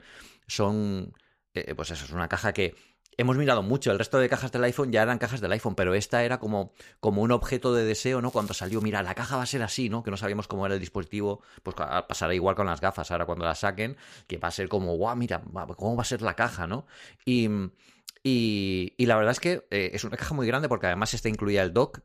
son. Eh, pues eso, es una caja que. Hemos mirado mucho, el resto de cajas del iPhone ya eran cajas del iPhone, pero esta era como como un objeto de deseo, ¿no? Cuando salió, mira, la caja va a ser así, ¿no? Que no sabíamos cómo era el dispositivo, pues pasará igual con las gafas ahora cuando la saquen, que va a ser como, guau, wow, mira, ¿cómo va a ser la caja, ¿no? Y, y, y la verdad es que eh, es una caja muy grande porque además está incluida el dock,